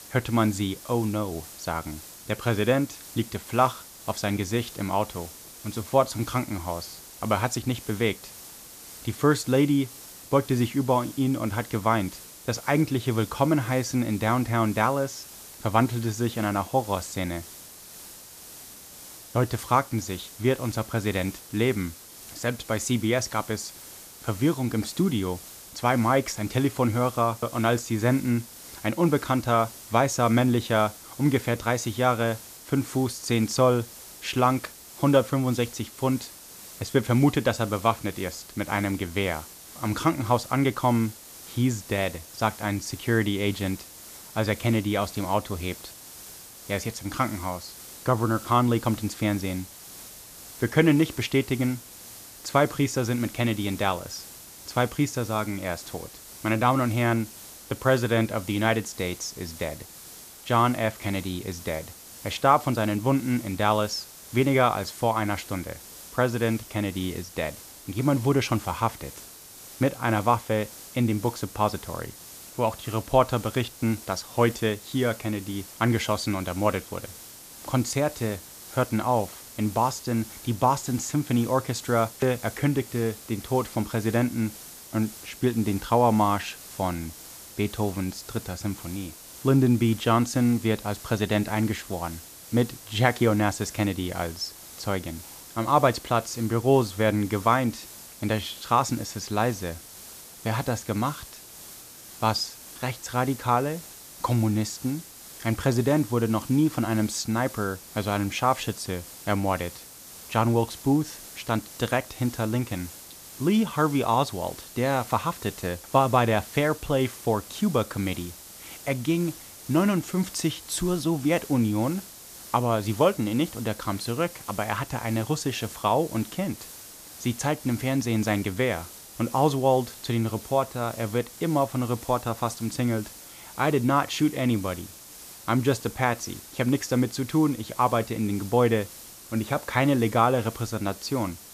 hörte man sie Oh no sagen. Der Präsident liegte flach auf sein Gesicht im Auto und sofort zum Krankenhaus, aber er hat sich nicht bewegt. Die First Lady beugte sich über ihn und hat geweint. Das eigentliche Willkommenheißen in Downtown Dallas verwandelte sich in eine Horrorszene. Leute fragten sich, wird unser Präsident leben? Selbst bei CBS gab es Verwirrung im Studio. Zwei Mikes, ein Telefonhörer, und als sie senden, ein unbekannter, weißer, männlicher, ungefähr 30 Jahre, 5 Fuß, 10 Zoll, schlank, 165 Pfund. Es wird vermutet, dass er bewaffnet ist, mit einem Gewehr. Am Krankenhaus angekommen, he's dead, sagt ein Security Agent, als er Kennedy aus dem Auto hebt. Er ist jetzt im Krankenhaus. Governor Conley kommt ins Fernsehen. Wir können nicht bestätigen, zwei Priester sind mit Kennedy in Dallas. Zwei Priester sagen, er ist tot. Meine Damen und Herren, the President of the United States is dead. John F. Kennedy is dead. Er starb von seinen Wunden in Dallas weniger als vor einer Stunde. President Kennedy is dead. Und jemand wurde schon verhaftet. Mit einer Waffe in dem Book Suppository, wo auch die Reporter berichten, dass heute hier Kennedy angeschossen und ermordet wurde. Konzerte hörten auf. In Boston, die Boston Symphony Orchestra erkündigte den Tod vom Präsidenten und spielten den Trauermarsch von Beethovens Dritter Symphonie. Lyndon B. Johnson wird als Präsident eingeschworen, mit Jackie Onassis Kennedy als Zeugin. Am Arbeitsplatz, in Büros werden geweint, in den Straßen ist es leise. Wer hat das gemacht? Was? Rechtsradikale? Kommunisten? Ein Präsident wurde noch nie von einem Sniper, also einem Scharfschütze, ermordet. John Wilkes Booth stand direkt hinter Lincoln. Lee Harvey Oswald, der verhaftete, war bei der Fair Play for Cuba Committee. Er ging 59 zur Sowjetunion, aber sie wollten ihn nicht und er kam zurück, aber er hatte eine russische Frau und Kind. Sie zeigten im Fernsehen sein Gewehr. Und Oswald zu den Reporter, er wird immer von Reporter fast umzingelt. I did not shoot anybody. I'm just a patsy. Ich habe nichts damit zu tun, ich arbeite in dem Gebäude und ich habe keine legale Repräsentation.